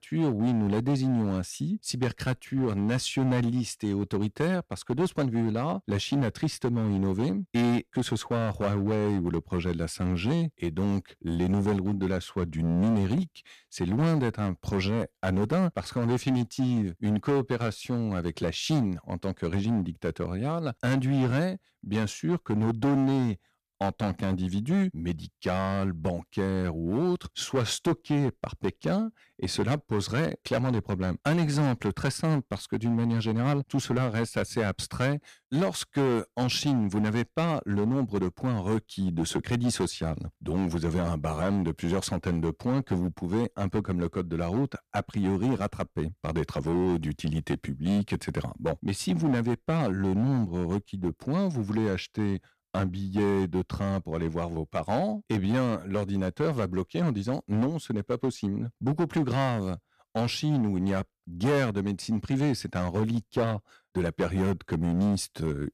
oui, nous la désignons ainsi, cybercrature nationaliste et autoritaire, parce que de ce point de vue-là, la Chine a tristement innové, et que ce soit Huawei ou le projet de la 5G, et donc les nouvelles routes de la soie du numérique, c'est loin d'être un projet anodin, parce qu'en définitive, une coopération avec la Chine en tant que régime dictatorial induirait, bien sûr, que nos données en tant qu'individu, médical, bancaire ou autre, soit stocké par Pékin, et cela poserait clairement des problèmes. Un exemple très simple, parce que d'une manière générale, tout cela reste assez abstrait, lorsque en Chine, vous n'avez pas le nombre de points requis de ce crédit social. Donc vous avez un barème de plusieurs centaines de points que vous pouvez, un peu comme le code de la route, a priori rattraper, par des travaux d'utilité publique, etc. Bon. Mais si vous n'avez pas le nombre requis de points, vous voulez acheter... Un billet de train pour aller voir vos parents, eh bien, l'ordinateur va bloquer en disant non, ce n'est pas possible. Beaucoup plus grave, en Chine où il n'y a guère de médecine privée, c'est un reliquat de la période communiste